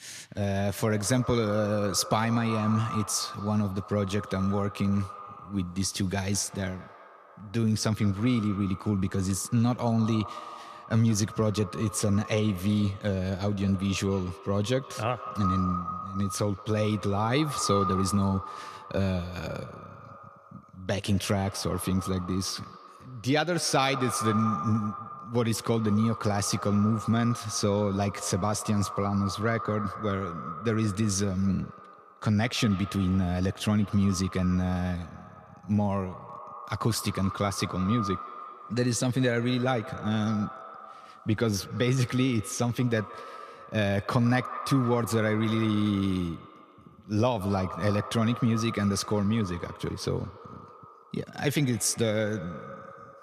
for example uh, spy I am it's one of the project I'm working with these two guys they're Doing something really, really cool because it's not only a music project; it's an AV, uh, audio and visual project, ah. and then, and it's all played live, so there is no uh, backing tracks or things like this. The other side is the what is called the neoclassical movement, so like Sebastian's Polano's record, where there is this um, connection between uh, electronic music and uh, more acoustic and classical music that is something that I really like um, because basically it's something that uh, connect two words that I really love like electronic music and the score music actually so uh, yeah I think it's the